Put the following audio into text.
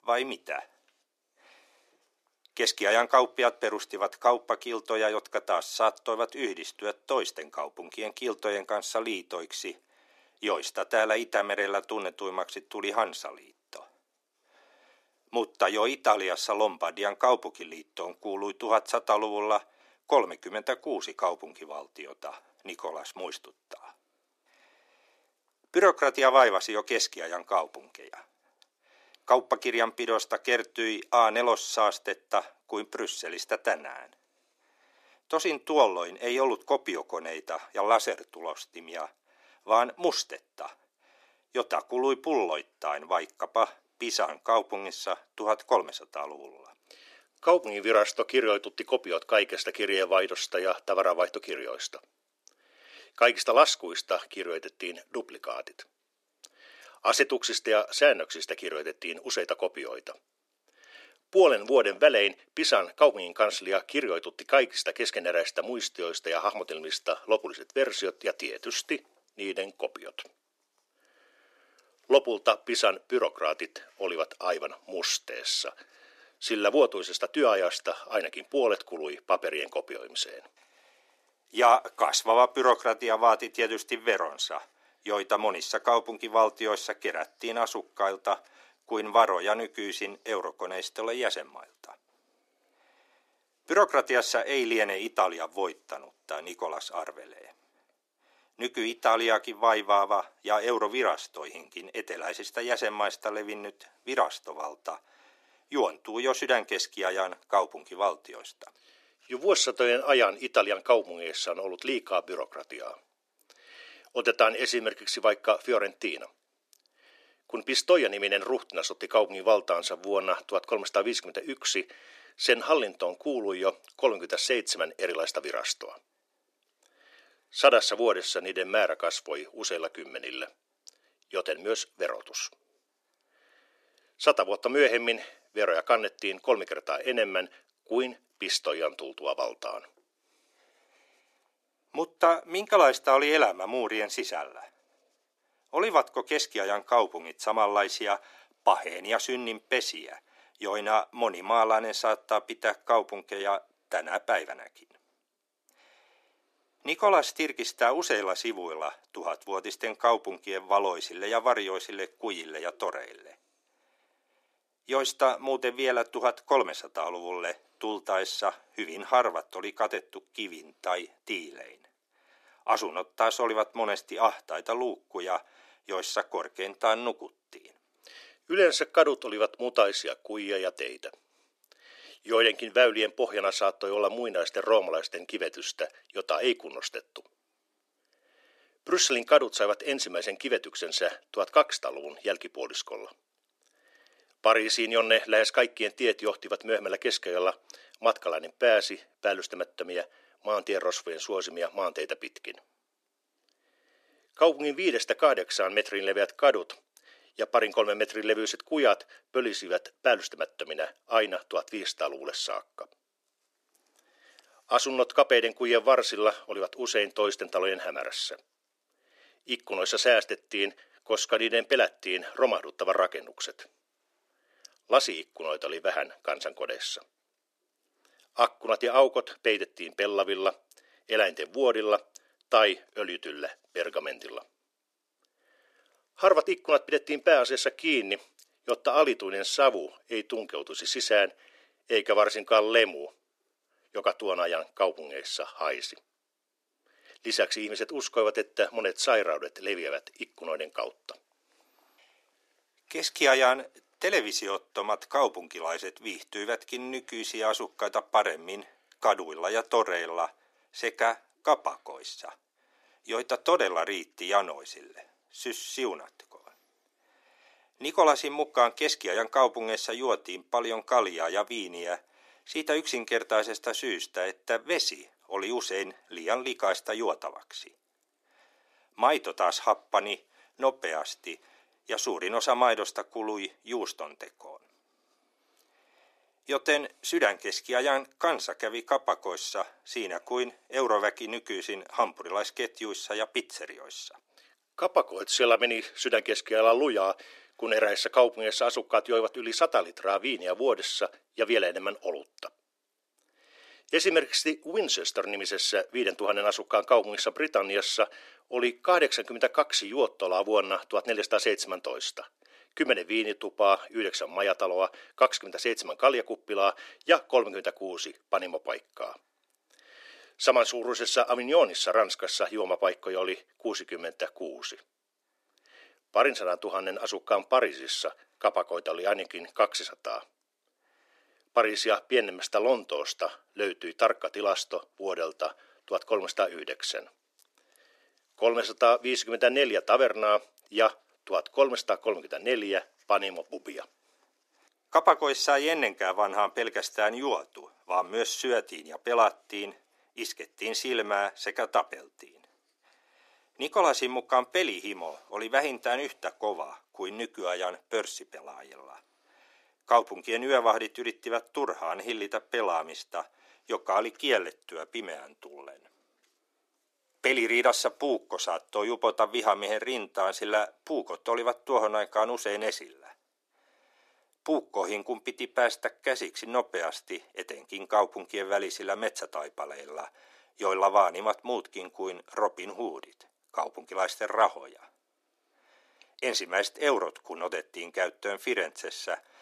vai mitä? Keskiajan kauppiaat perustivat kauppakiltoja, jotka taas saattoivat yhdistyä toisten kaupunkien kiltojen kanssa liitoiksi, joista täällä Itämerellä tunnetuimmaksi tuli Hansaliitto. Mutta jo Italiassa Lombardian kaupunkiliittoon kuului 1100-luvulla 36 kaupunkivaltiota, Nikolas muistuttaa. Byrokratia vaivasi jo keskiajan kaupunkeja. Kauppakirjanpidosta kertyi a 4 kuin Brysselistä tänään. Tosin tuolloin ei ollut kopiokoneita ja lasertulostimia, vaan mustetta, jota kului pulloittain vaikkapa Pisan kaupungissa 1300-luvulla. Kaupunginvirasto kirjoitutti kopiot kaikesta kirjeenvaihdosta ja tavaravaihtokirjoista. Kaikista laskuista kirjoitettiin duplikaatit. Asetuksista ja säännöksistä kirjoitettiin useita kopioita. Puolen vuoden välein Pisan kaupungin kanslia kirjoitutti kaikista keskeneräistä muistioista ja hahmotelmista lopulliset versiot ja tietysti niiden kopiot. Lopulta Pisan byrokraatit olivat aivan musteessa, sillä vuotuisesta työajasta ainakin puolet kului paperien kopioimiseen. Ja kasvava byrokratia vaati tietysti veronsa joita monissa kaupunkivaltioissa kerättiin asukkailta, kuin varoja nykyisin eurokoneistolle jäsenmailta. Byrokratiassa ei liene Italia voittanut, tämä Nikolas arvelee. Nyky-Italiakin vaivaava ja eurovirastoihinkin eteläisistä jäsenmaista levinnyt virastovalta juontuu jo keskiajan kaupunkivaltioista. Jo vuosisatojen ajan Italian kaupungeissa on ollut liikaa byrokratiaa. Otetaan esimerkiksi vaikka Fiorentina. Kun pistojan niminen ruhtinas otti kaupungin valtaansa vuonna 1351, sen hallintoon kuului jo 37 erilaista virastoa. Sadassa vuodessa niiden määrä kasvoi useilla kymmenillä, joten myös verotus. Sata vuotta myöhemmin veroja kannettiin kolme kertaa enemmän kuin pistojan tultua valtaan. Mutta minkälaista oli elämä muurien sisällä? Olivatko keskiajan kaupungit samanlaisia paheen ja synnin pesiä, joina moni saattaa pitää kaupunkeja tänä päivänäkin? Nikolas tirkistää useilla sivuilla tuhatvuotisten kaupunkien valoisille ja varjoisille kujille ja toreille, joista muuten vielä 1300-luvulle tultaessa hyvin harvat oli katettu kivin tai tiilein. Asunnot taas olivat monesti ahtaita luukkuja, joissa korkeintaan nukuttiin. Yleensä kadut olivat mutaisia kuija ja teitä. Joidenkin väylien pohjana saattoi olla muinaisten roomalaisten kivetystä, jota ei kunnostettu. Brysselin kadut saivat ensimmäisen kivetyksensä 1200-luvun jälkipuoliskolla. Pariisiin, jonne lähes kaikkien tiet johtivat myöhemmällä keskellä, matkalainen pääsi päällystämättömiä maantierosvojen suosimia maanteita pitkin. Kaupungin 5. kahdeksaan metrin leveät kadut ja parin kolmen metrin levyiset kujat pölisivät päällystämättöminä aina 1500-luvulle saakka. Asunnot kapeiden kujien varsilla olivat usein toisten talojen hämärässä. Ikkunoissa säästettiin, koska niiden pelättiin romahduttavan rakennukset. Lasiikkunoita oli vähän kansankodeissa. Akkunat ja aukot peitettiin pellavilla, eläinten vuodilla tai öljytyllä pergamentilla. Harvat ikkunat pidettiin pääasiassa kiinni, jotta alituinen savu ei tunkeutuisi sisään, eikä varsinkaan lemu, joka tuon ajan kaupungeissa haisi. Lisäksi ihmiset uskoivat, että monet sairaudet leviävät ikkunoiden kautta. Keskiajan televisiottomat kaupunkilaiset viihtyivätkin nykyisiä asukkaita paremmin kaduilla ja toreilla sekä kapakoissa, joita todella riitti janoisille. Sys siunatkoon. Nikolasin mukaan keskiajan kaupungeissa juotiin paljon kaljaa ja viiniä siitä yksinkertaisesta syystä, että vesi oli usein liian likaista juotavaksi. Maito taas happani nopeasti, ja suurin osa maidosta kului juuston tekoon. Joten sydänkeskiajan kansa kävi kapakoissa siinä kuin euroväki nykyisin hampurilaisketjuissa ja pizzerioissa. Kapakoit siellä meni sydänkeskiajalla lujaa, kun eräissä kaupungeissa asukkaat joivat yli sata litraa viiniä vuodessa ja vielä enemmän olutta. Esimerkiksi Winchester-nimisessä 5000 asukkaan kaupungissa Britanniassa oli 82 juottolaa vuonna 1417. 10 viinitupaa, 9 majataloa, 27 kaljakuppilaa ja 36 panimopaikkaa. Samansuuruisessa Avignonissa Ranskassa juomapaikkoja oli 66. Parin sadan tuhannen asukkaan Pariisissa kapakoita oli ainakin 200. Pariisia pienemmästä Lontoosta löytyi tarkka tilasto vuodelta 1309. 354 tavernaa ja 1334 panimopubia. Kapakoissa ei ennenkään vanhaan pelkästään juotu, vaan myös syötiin ja pelattiin, iskettiin silmää sekä tapeltiin. Nikolasin mukaan pelihimo oli vähintään yhtä kova kuin nykyajan pörssipelaajilla. Kaupunkien yövahdit yrittivät turhaan hillitä pelaamista, joka oli kiellettyä pimeän tullen. Peliriidassa puukko saattoi jupota vihamiehen rintaan, sillä puukot olivat tuohon aikaan usein esillä. Puukkoihin kun piti päästä käsiksi nopeasti, etenkin kaupunkien välisillä metsätaipaleilla, joilla vaanimat muutkin kuin Robin Hoodit, kaupunkilaisten rahoja. Ensimmäiset eurot kun otettiin käyttöön Firenzessä,